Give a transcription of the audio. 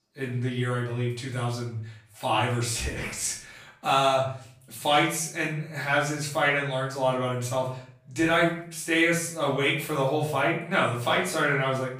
in the year i believe 2005 or 6 uh, fights and has his fight and learns a lot about himself did i stay a- awake for the whole fight no the fight started and i was like